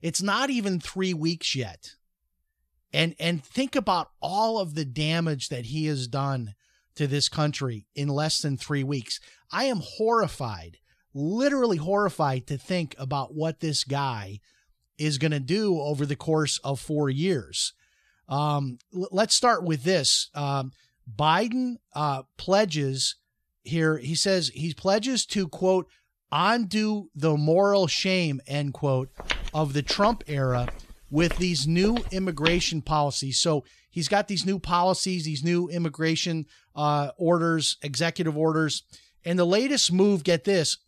It's not even three weeks yet. and And think about all of the damage that he has done to this country in less than three weeks. i am horrified, literally horrified to think about what this guy is going to do over the course of four years. Um, l- let's start with this. Um, biden uh, pledges here, he says he pledges to, quote, undo the moral shame, end quote, of the trump era with these new immigration policies. so he's got these new policies, these new immigration, uh, orders, executive orders. And the latest move, get this,